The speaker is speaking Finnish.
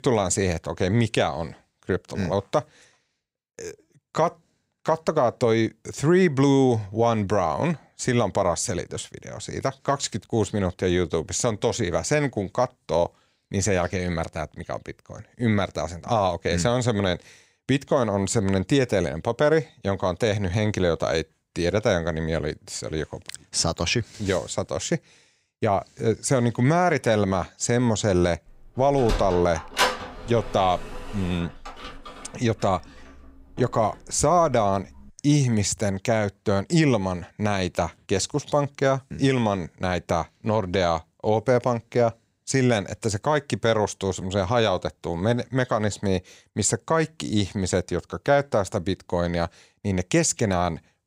tullaan siihen, että okay, mikä on kryptomalautta. Kat- Kattokaa toi 3 blue one brown sillä on paras selitysvideo siitä. 26 minuuttia YouTubessa se on tosi hyvä. Sen kun katsoo, niin sen jälkeen ymmärtää, että mikä on bitcoin. Ymmärtää sen, että ah, okay. mm. se on semmoinen Bitcoin on semmoinen tieteellinen paperi, jonka on tehnyt henkilö, jota ei tiedetä, jonka nimi oli, se oli joko Satoshi. Joo, Satoshi. Ja se on niin kuin määritelmä semmoiselle valuutalle, jota, mm. jota joka saadaan ihmisten käyttöön ilman näitä keskuspankkeja, mm. ilman näitä Nordea OP-pankkeja. Sillen, että se kaikki perustuu semmoiseen hajautettuun me- mekanismiin, missä kaikki ihmiset, jotka käyttää sitä bitcoinia, niin ne keskenään